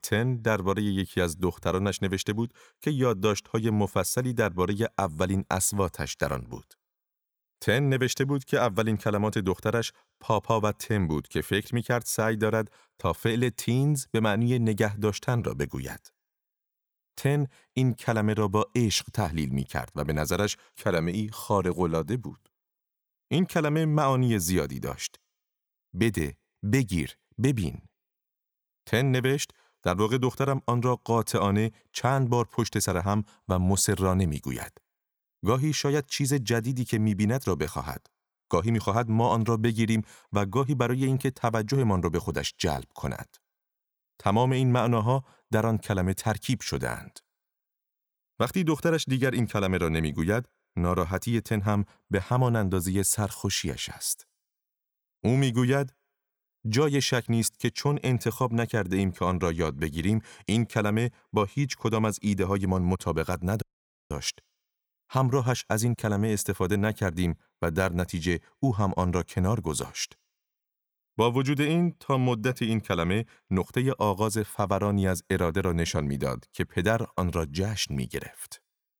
درباره یکی از دخترانش نوشته بود که های مفصلی درباره اولین اسواتش در آن بود. تن نوشته بود که اولین کلمات دخترش پاپا و تن بود که فکر میکرد سعی دارد تا فعل تینز به معنی نگه داشتن را بگوید. تن این کلمه را با عشق تحلیل میکرد و به نظرش کلمه ای خارقلاده بود. این کلمه معانی زیادی داشت. بده، بگیر، ببین. تن نوشت در واقع دخترم آن را قاطعانه چند بار پشت سر هم و مسررانه میگوید. گاهی شاید چیز جدیدی که میبیند را بخواهد گاهی میخواهد ما آن را بگیریم و گاهی برای اینکه توجهمان را به خودش جلب کند تمام این معناها در آن کلمه ترکیب شدهاند وقتی دخترش دیگر این کلمه را نمیگوید ناراحتی تن هم به همان اندازه سرخوشیش است او میگوید جای شک نیست که چون انتخاب نکرده ایم که آن را یاد بگیریم این کلمه با هیچ کدام از ایده های من مطابقت نداشت همراهش از این کلمه استفاده نکردیم و در نتیجه او هم آن را کنار گذاشت. با وجود این تا مدت این کلمه نقطه آغاز فورانی از اراده را نشان میداد که پدر آن را جشن می گرفت.